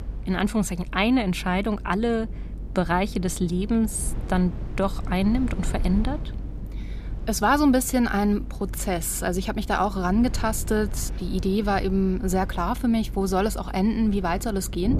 in Anführungszeichen, eine Entscheidung alle Bereiche des Lebens dann doch einnimmt und verändert? Es war so ein bisschen ein Prozess. Also ich habe mich da auch rangetastet. Die Idee war eben sehr klar für mich, wo soll es auch enden, wie weit soll es gehen.